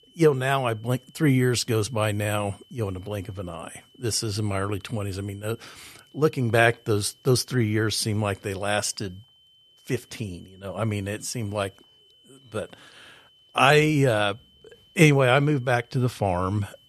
You know, now I blink, three years goes by now, you know, in a blink of an eye. This is in my early 20s. I mean, looking back, those, those three years seemed like they lasted 15, you know. I mean, it seemed like, but I, uh, anyway, I moved back to the farm